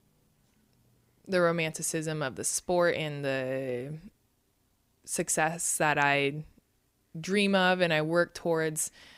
the romanticism of the sport and the success that I dream of and I work towards